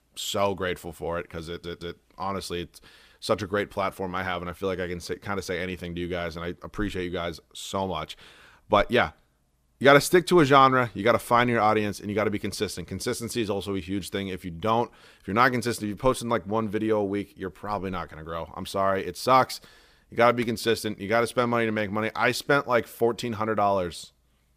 so grateful for it because it honestly, it's such a great platform I have, and I feel like I can say kind of say anything to you guys. And I appreciate you guys so much. But yeah. You got to stick to a genre, you got to find your audience and you got to be consistent. Consistency is also a huge thing. If you don't if you're not consistent, if you're posting like one video a week, you're probably not going to grow. I'm sorry, it sucks. You got to be consistent. You got to spend money to make money. I spent like